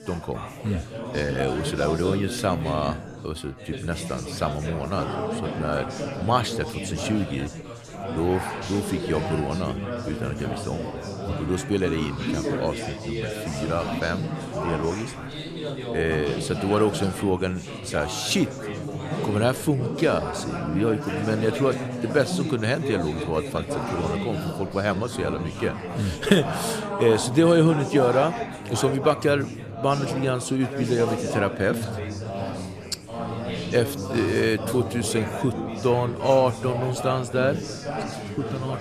kom. Mm. Och, så och det var ju samma alltså typ nästan samma månad. Så att när mars 2020, då, då fick jag corona utan att jag visste om det. Mm. Och då spelade det in kanske avsnitt nummer fyra, fem på Dialogiskt. Eh, så att då var det också en frågan fråga, shit, kommer det här funka? Alltså, vi har ju, men jag tror att det bästa som kunde hänt Dialogiskt var att faktiskt att Corona kom. För folk var hemma så jävla mycket. Mm. eh, så det har jag hunnit göra. Och som vi backar bandet lite grann så utbildade jag mig till terapeut. Efter 2017-18 någonstans där.